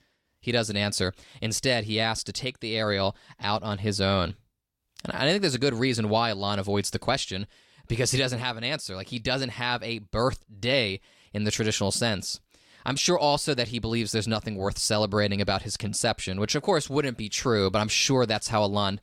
He doesn't answer. Instead, he asks to take the Ariel out on his own. And I think there's a good reason why Alan avoids the question because he doesn't have an answer. Like he doesn't have a birthday in the traditional sense. I'm sure also that he believes there's nothing worth celebrating about his conception, which of course wouldn't be true. But I'm sure that's how Alon